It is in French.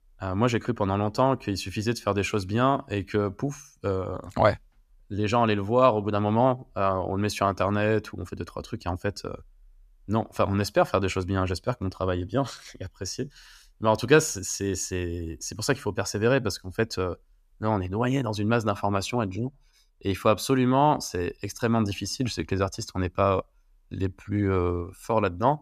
euh, moi, j'ai cru pendant longtemps qu'il suffisait de faire des choses bien et que, pouf, euh, ouais. les gens allaient le voir. Au bout d'un moment, euh, on le met sur Internet ou on fait deux trois trucs et en fait, euh, non, enfin on espère faire des choses bien. J'espère que mon travail est bien et apprécié. Mais en tout cas, c'est, c'est, c'est, c'est pour ça qu'il faut persévérer parce qu'en fait, euh, là, on est noyé dans une masse d'informations et de gens. Et il faut absolument, c'est extrêmement difficile, je sais que les artistes, on n'est pas les plus euh, forts là-dedans,